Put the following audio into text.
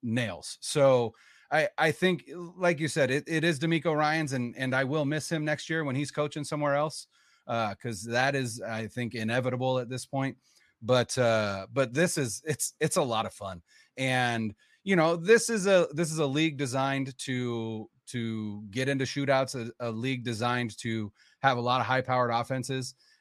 nails. So I, I think like you said it, it is D'Amico ryan's and, and i will miss him next year when he's coaching somewhere else because uh, that is i think inevitable at this point but, uh, but this is it's, it's a lot of fun and you know this is a, this is a league designed to to get into shootouts a, a league designed to have a lot of high-powered offenses